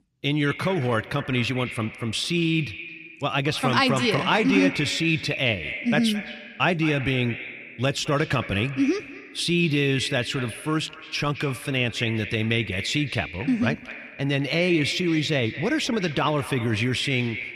in your cohort companies, you went from, from seed. Well, I guess from, from, from idea, from idea mm-hmm. to seed to A. That's mm-hmm. idea being let's start a company. Mm-hmm. Seed is that sort of first chunk of financing that they may get seed capital, mm-hmm. right? And then A is Series A. What are some of the dollar figures you're seeing